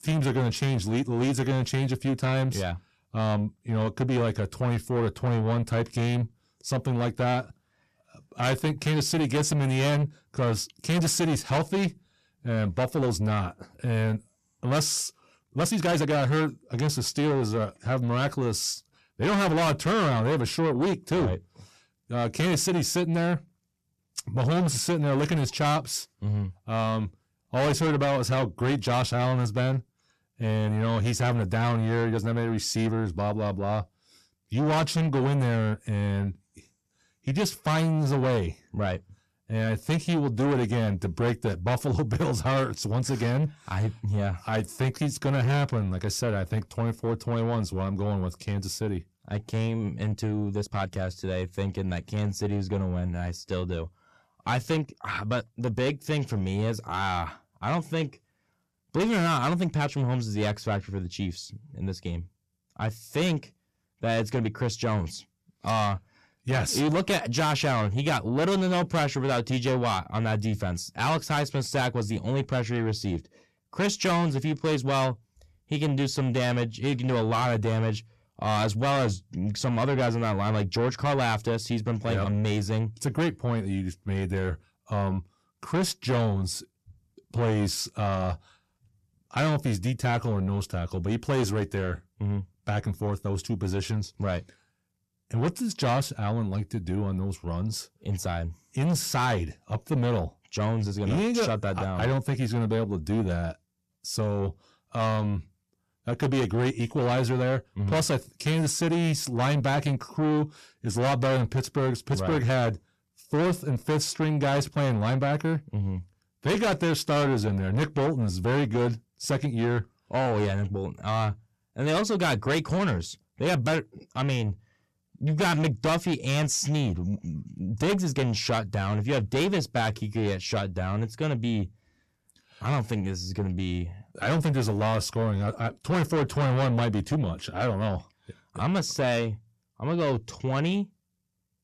teams are going to change. The Le- leads are going to change a few times. Yeah. Um, you know, it could be like a twenty-four to twenty-one type game, something like that. I think Kansas City gets them in the end because Kansas City's healthy, and Buffalo's not. And unless, unless these guys that got hurt against the Steelers uh, have miraculous, they don't have a lot of turnaround. They have a short week too. Right. Uh, Kansas City's sitting there, Mahomes is sitting there licking his chops. Mm-hmm. Um, all he's heard about is how great Josh Allen has been and you know he's having a down year he doesn't have any receivers blah blah blah you watch him go in there and he just finds a way right and i think he will do it again to break the buffalo bills hearts once again i yeah i think it's gonna happen like i said i think 24-21 is what i'm going with kansas city i came into this podcast today thinking that kansas city was gonna win and i still do i think but the big thing for me is uh, i don't think Believe it or not, I don't think Patrick Holmes is the X factor for the Chiefs in this game. I think that it's going to be Chris Jones. Uh, yes. You look at Josh Allen, he got little to no pressure without TJ Watt on that defense. Alex Heisman's sack was the only pressure he received. Chris Jones, if he plays well, he can do some damage. He can do a lot of damage, uh, as well as some other guys on that line, like George Karlaftis. He's been playing yep. amazing. It's a great point that you just made there. Um, Chris Jones plays. Uh, I don't know if he's D tackle or nose tackle, but he plays right there, mm-hmm. back and forth, those two positions. Right. And what does Josh Allen like to do on those runs? Inside. Inside, up the middle. Jones is going to shut that down. I, I don't think he's going to be able to do that. So um, that could be a great equalizer there. Mm-hmm. Plus, like, Kansas City's linebacking crew is a lot better than Pittsburgh's. Pittsburgh right. had fourth and fifth string guys playing linebacker. Mm-hmm. They got their starters in there. Nick Bolton is very good second year oh yeah uh, and they also got great corners they got better i mean you got mcduffie and sneed diggs is getting shut down if you have davis back he could get shut down it's gonna be i don't think this is gonna be i don't think there's a lot of scoring 24-21 I, I, might be too much i don't know i'm gonna say i'm gonna go 20